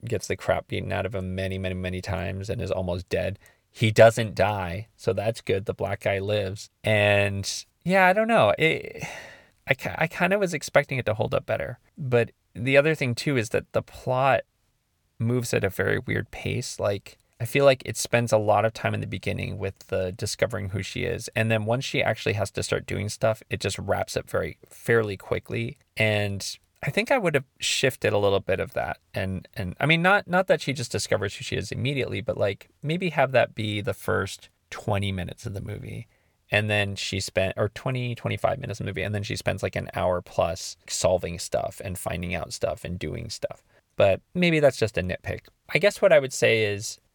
gets the crap beaten out of him many, many, many times and is almost dead, he doesn't die. So that's good. The black guy lives. And yeah, I don't know. It, I I kind of was expecting it to hold up better, but. The other thing too is that the plot moves at a very weird pace. Like I feel like it spends a lot of time in the beginning with the discovering who she is and then once she actually has to start doing stuff it just wraps up very fairly quickly and I think I would have shifted a little bit of that and and I mean not not that she just discovers who she is immediately but like maybe have that be the first 20 minutes of the movie and then she spent or 20-25 minutes of movie and then she spends like an hour plus solving stuff and finding out stuff and doing stuff but maybe that's just a nitpick i guess what i would say is